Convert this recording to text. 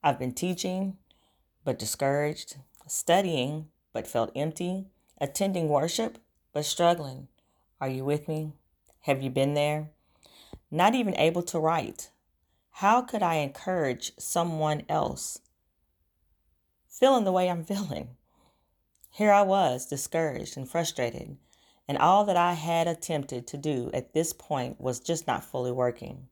I've been teaching, but discouraged, studying, but felt empty, attending worship, but struggling. Are you with me? Have you been there? Not even able to write. How could I encourage someone else? Feeling the way I'm feeling. Here I was, discouraged and frustrated, and all that I had attempted to do at this point was just not fully working.